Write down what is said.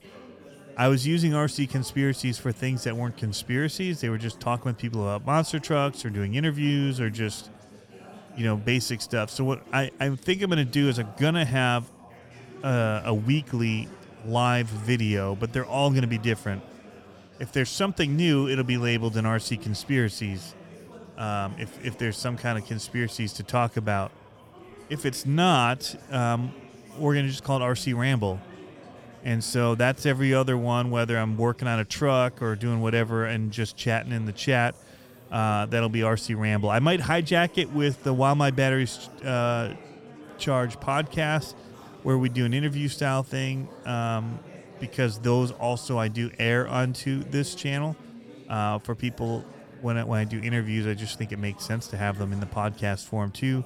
i was using rc conspiracies for things that weren't conspiracies they were just talking with people about monster trucks or doing interviews or just you know basic stuff so what i, I think i'm going to do is i'm going to have a, a weekly live video but they're all going to be different if there's something new it'll be labeled in rc conspiracies um, if, if there's some kind of conspiracies to talk about if it's not um, we're going to just call it rc ramble and so that's every other one, whether i'm working on a truck or doing whatever and just chatting in the chat. Uh, that'll be rc ramble. i might hijack it with the while my batteries uh, charge podcast, where we do an interview style thing. Um, because those also i do air onto this channel uh, for people. When I, when I do interviews, i just think it makes sense to have them in the podcast form too